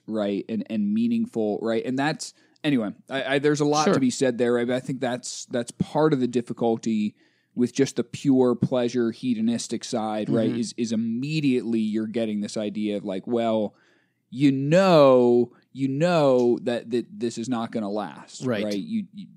right, and, and meaningful, right? And that's anyway. I, I There's a lot sure. to be said there. Right? But I think that's that's part of the difficulty with just the pure pleasure hedonistic side, mm-hmm. right? Is is immediately you're getting this idea of like, well, you know you know that, that this is not going to last right, right? You, you